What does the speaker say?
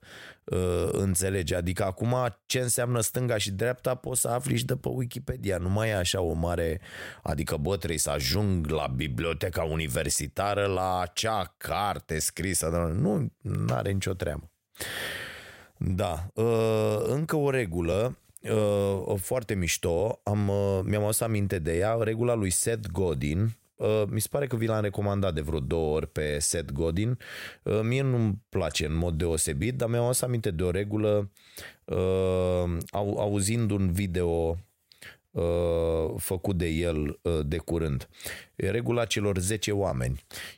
ă, înțelegi. Adică, acum ce înseamnă stânga și dreapta, poți să afli și de pe Wikipedia. Nu mai e așa o mare. Adică, bă, trebuie să ajung la biblioteca universitară, la acea carte scrisă, dar nu are nicio treabă. Da, ă, încă o regulă foarte mișto Am, mi-am adus aminte de ea regula lui Seth Godin mi se pare că vi l-am recomandat de vreo două ori pe Seth Godin mie nu-mi place în mod deosebit dar mi-am adus aminte de o regulă au, auzind un video făcut de el de curând. E regula celor 10 oameni.